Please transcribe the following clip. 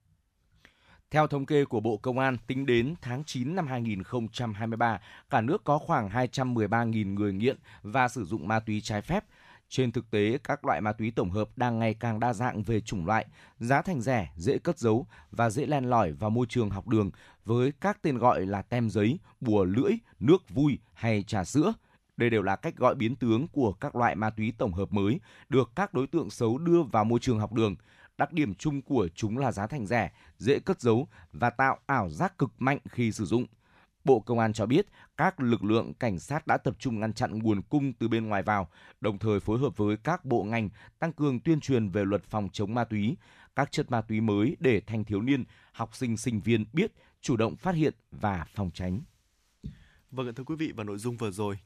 Theo thống kê của Bộ Công an, tính đến tháng 9 năm 2023, cả nước có khoảng 213.000 người nghiện và sử dụng ma túy trái phép. Trên thực tế, các loại ma túy tổng hợp đang ngày càng đa dạng về chủng loại, giá thành rẻ, dễ cất giấu và dễ len lỏi vào môi trường học đường với các tên gọi là tem giấy, bùa lưỡi, nước vui hay trà sữa. Đây đều là cách gọi biến tướng của các loại ma túy tổng hợp mới được các đối tượng xấu đưa vào môi trường học đường đặc điểm chung của chúng là giá thành rẻ dễ cất giấu và tạo ảo giác cực mạnh khi sử dụng bộ công an cho biết các lực lượng cảnh sát đã tập trung ngăn chặn nguồn cung từ bên ngoài vào đồng thời phối hợp với các bộ ngành tăng cường tuyên truyền về luật phòng chống ma túy các chất ma túy mới để thanh thiếu niên học sinh sinh viên biết chủ động phát hiện và phòng tránh Vâng thưa quý vị và nội dung vừa rồi,